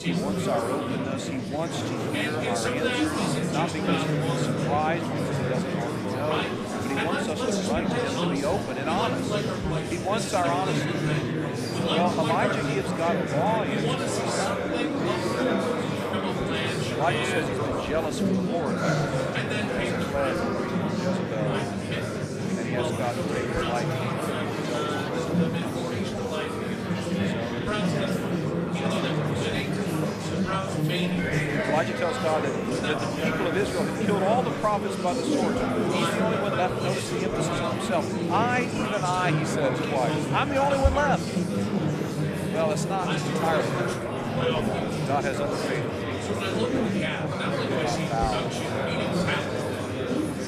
He wants our openness. He wants to hear our answers, not because he'll be surprised or because he doesn't already know, but he wants us to run to him and to be open and honest. He wants our honesty. Well, Elijah gives God a raw answer, but it's not really that honest. Elijah says he's been jealous for the Lord, but as he fled, Queen Jezebel and he asked god to take his life he was really more zealous for his own comfort and his own uh, position his own safety than he was for god's honor elijah tells god that, that the people of israel have killed all the prophets by the sword he's the only one left notice the emphasis on himself i even i he says twice i'm the only one left well that's not entirely true god has other faithful people in israel who will not bow before